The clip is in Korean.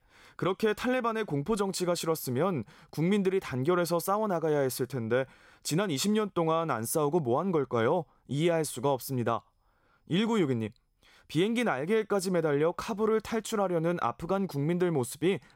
그렇게 탈레반의 공포정치가 싫었으면 국민들이 단결해서 싸워나가야 했을 텐데, 지난 20년 동안 안 싸우고 뭐한 걸까요? 이해할 수가 없습니다. 1 9 6 6님 비행기 날개에까지 매달려 카불을 탈출하려는 아프간 국민들 모습이